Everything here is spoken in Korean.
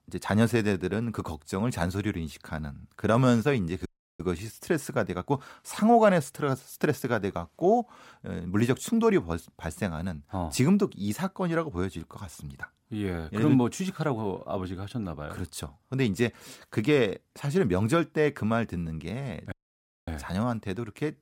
이제 자녀 세대들은 그 걱정을 잔소리로 인식하는 그러면서 이제 그것이 스트레스가 돼 갖고 상호간의 스트레스가 돼 갖고 물리적 충돌이 발생하는 어. 지금도 이 사건이라고 보여질 것 같습니다. 예, 그럼 뭐 취직하라고 아버지가 하셨나 봐요. 그렇죠. 그런데 이제 그게 사실은 명절 때그말 듣는 게 예. 자녀한테도 그렇게